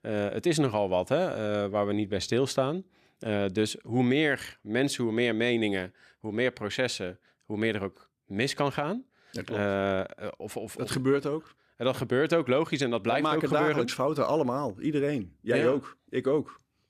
Uh, het is nogal wat, hè? Uh, waar we niet bij stilstaan. Uh, dus hoe meer mensen, hoe meer meningen, hoe meer processen, hoe meer er ook mis kan gaan? Ja, klopt. Uh, of het gebeurt ook? En dat gebeurt ook, logisch, en dat blijft ook gebeuren. We maken dagelijks gebeuren. fouten, allemaal, iedereen. Jij ja. ook, ik ook.